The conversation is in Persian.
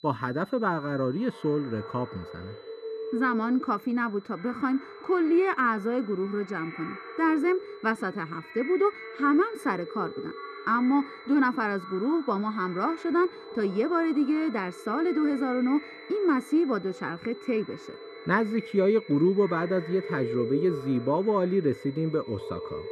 با هدف برقراری صلح رکاب می‌زنن. زمان کافی نبود تا بخویم کلی اعضای گروه رو جمع کنیم. در ضمن وسط هفته بود و همم سر کار بودن. اما دو نفر از گروه با ما همراه شدن تا یه بار دیگه در سال 2009 این مسیر با دوچرخه طی بشه نزدیکی های گروه و بعد از یه تجربه زیبا و عالی رسیدیم به اوساکا